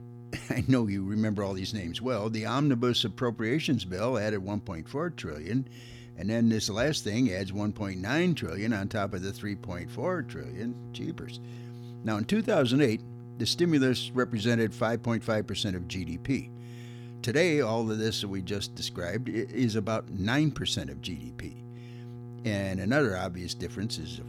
i know you remember all these names well the omnibus appropriations bill added 1.4 trillion and then this last thing adds 1.9 trillion on top of the 3.4 trillion cheapers. now in 2008 the stimulus represented 5.5% of gdp today all of this that we just described is about 9% of gdp and another obvious difference is